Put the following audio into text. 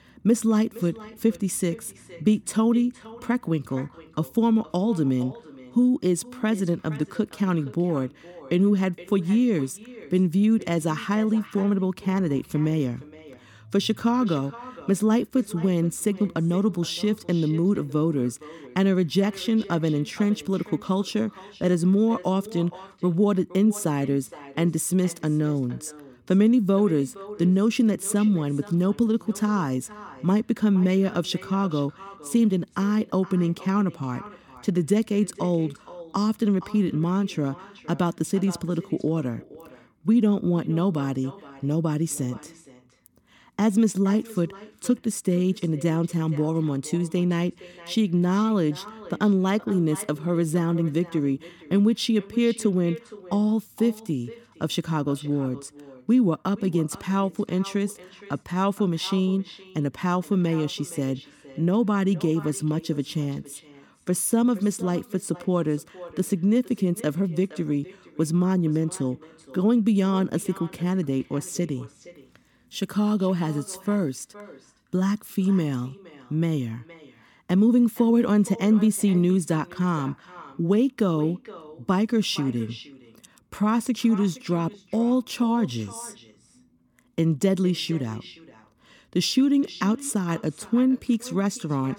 miss lightfoot fifty six beat tony preckwinkle a former alderman who is president of the cook county board and who had for years been viewed as a highly formidable candidate for mayor for Chicago, Ms. Lightfoot's win signaled a notable shift in the mood of voters and a rejection of an entrenched political culture that has more often rewarded insiders and dismissed unknowns. For many voters, the notion that someone with no political ties might become mayor of Chicago seemed an eye opening counterpart to the decades old, often repeated mantra about the city's political order We don't want nobody, nobody sent as miss lightfoot took the stage in the downtown ballroom on tuesday night she acknowledged the unlikeliness of her resounding victory in which she appeared to win all fifty of chicago's wards. we were up against powerful interests a powerful machine and a powerful mayor she said nobody gave us much of a chance for some of miss lightfoot's supporters the significance of her victory was monumental going beyond a single candidate or city. Chicago has its first black female mayor. And moving forward onto nbcnews.com, Waco biker shooting. Prosecutors drop all charges in deadly shootout. The shooting outside a Twin Peaks restaurant